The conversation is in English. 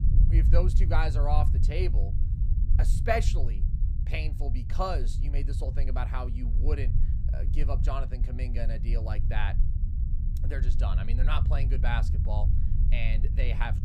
if those two guys are off the table, especially painful because you made this whole thing about how you wouldn't. Give up Jonathan Kaminga in a deal like that. They're just done. I mean, they're not playing good basketball and they have